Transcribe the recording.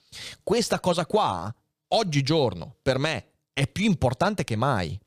Questa cosa qua oggigiorno per me è più importante che mai.